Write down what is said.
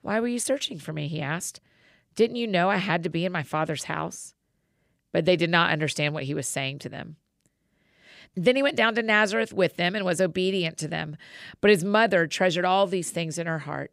Why were you searching for me? he asked. Didn't you know I had to be in my father's house? But they did not understand what he was saying to them. Then he went down to Nazareth with them and was obedient to them. But his mother treasured all these things in her heart,